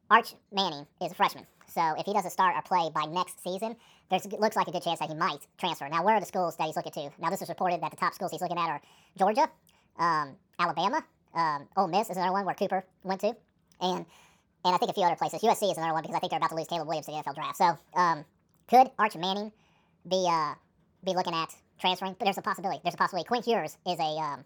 Arch Manning is a freshman. So if he doesn't start or play by next season, there's looks like a good chance that he might transfer. Now, where are the schools that he's looking to? Now, this was reported that the top schools he's looking at are Georgia, um, Alabama, um, Ole Miss is another one where Cooper went to. And. Mm-hmm. And I think a few other places. USC is another one because I think they're about to lose Caleb Williams to the NFL draft. So, um, could Arch Manning be uh, be looking at transferring? But there's a possibility. There's a possibility. Quinn Hughes is a, um,